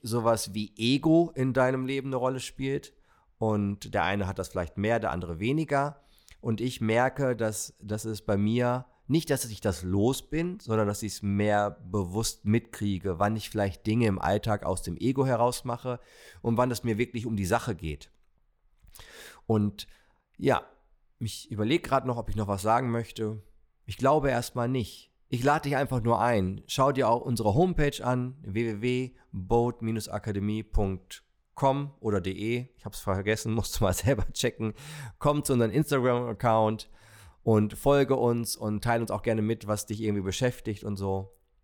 sowas wie Ego in deinem Leben eine Rolle spielt. Und der eine hat das vielleicht mehr, der andere weniger. Und ich merke, dass das ist bei mir. Nicht, dass ich das los bin, sondern dass ich es mehr bewusst mitkriege, wann ich vielleicht Dinge im Alltag aus dem Ego heraus mache und wann es mir wirklich um die Sache geht. Und ja, ich überlege gerade noch, ob ich noch was sagen möchte. Ich glaube erstmal nicht. Ich lade dich einfach nur ein. Schau dir auch unsere Homepage an: www.boat-akademie.com oder de. Ich habe es vergessen, musst du mal selber checken. Komm zu unserem Instagram-Account. Und folge uns und teile uns auch gerne mit, was dich irgendwie beschäftigt und so.